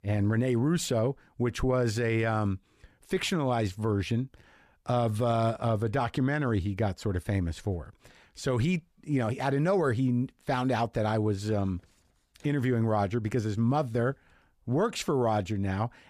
and Renee Russo, which was a um, fictionalized version of uh, of a documentary he got sort of famous for. So he, you know, out of nowhere, he found out that I was. um, Interviewing Roger because his mother works for Roger now,